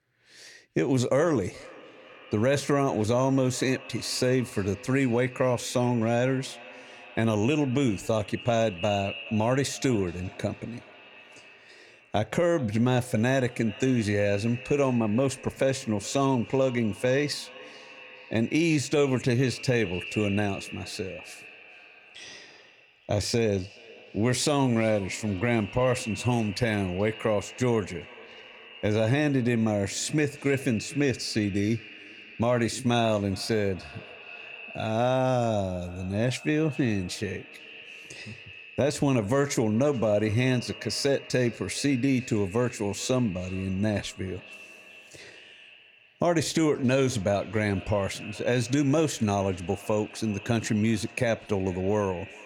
it was early. The restaurant was almost empty, save for the three Waycroft songwriters and a little booth occupied by Marty Stewart and Company. I curbed my fanatic enthusiasm, put on my most professional song plugging face, and eased over to his table to announce myself. I said, we're songwriters from Graham Parsons' hometown, Waycross, Georgia. As I handed him our Smith Griffin Smith CD, Marty smiled and said, "Ah, the Nashville handshake. That's when a virtual nobody hands a cassette tape or CD to a virtual somebody in Nashville." Marty Stewart knows about Graham Parsons, as do most knowledgeable folks in the country music capital of the world.